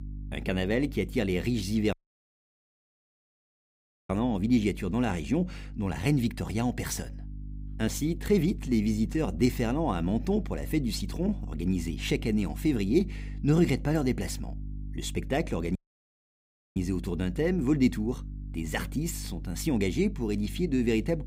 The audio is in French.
Un carnaval qui attire les riches hivernants en villégiature dans la région, dont la reine Victoria en personne. Ainsi, très vite, les visiteurs déferlant à un Menton pour la fête du citron, organisée chaque année en février, ne regrettent pas leur déplacement. Le spectacle organisé autour d'un thème vaut le détour. Des artistes sont ainsi engagés pour édifier de